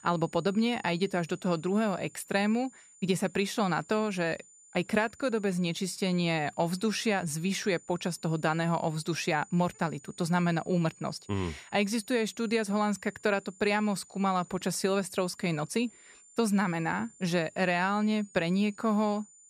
alebo podobne a ide to až do toho druhého extrému, kde sa prišlo na to, že aj krátkodobé znečistenie ovzdušia zvyšuje počas toho daného ovzdušia mortalitu. To znamená úmrtnosť. Mm. A existuje aj štúdia z Holandska, ktorá to priamo skúmala počas silvestrovskej noci. To znamená, že reálne pre niekoho